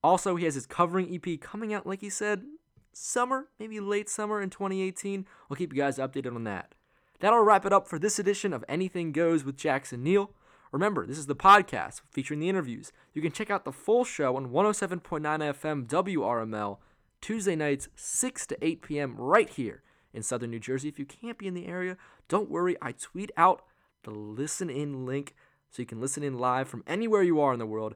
Also, he has his covering EP coming out, like he said, summer, maybe late summer in 2018. We'll keep you guys updated on that. That'll wrap it up for this edition of Anything Goes with Jackson Neal. Remember, this is the podcast featuring the interviews. You can check out the full show on 107.9 FM WRML. Tuesday nights 6 to 8 p.m right here in southern New Jersey if you can't be in the area don't worry I tweet out the listen in link so you can listen in live from anywhere you are in the world